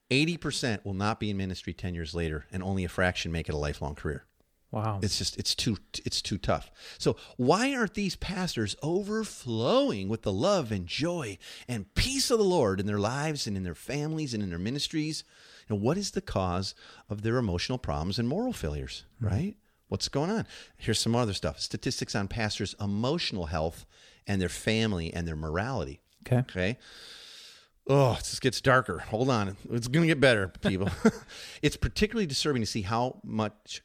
80% will not be in ministry 10 years later, and only a fraction make it a lifelong career. Wow. It's just it's too it's too tough. So why aren't these pastors overflowing with the love and joy and peace of the Lord in their lives and in their families and in their ministries? You what is the cause of their emotional problems and moral failures? Mm-hmm. Right? What's going on? Here's some other stuff. Statistics on pastors' emotional health and their family and their morality. Okay. Okay. Oh, it just gets darker. Hold on. It's gonna get better, people. it's particularly disturbing to see how much,